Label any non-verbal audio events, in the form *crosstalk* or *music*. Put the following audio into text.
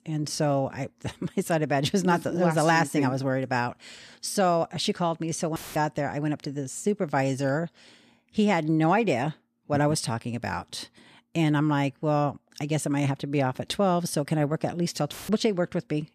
And so I, *laughs* my side of badge was not the, it was the last thing. thing I was worried about. So she called me. So when got there, I went up to the supervisor. He had no idea what mm. I was talking about. And I'm like, well, I guess I might have to be off at 12. So can I work at least till 12? Which they worked with me